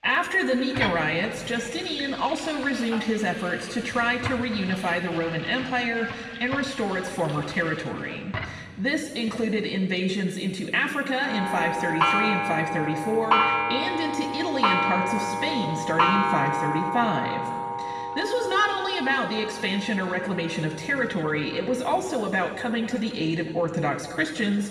After the Nica riots, Justinian also resumed his efforts to try to reunify the Roman Empire and restore its former territory. This included invasions into Africa in 533 and 534, and into Italy and parts of Spain starting in 535. This was not only about the expansion or reclamation of territory, it was also about coming to the aid of Orthodox Christians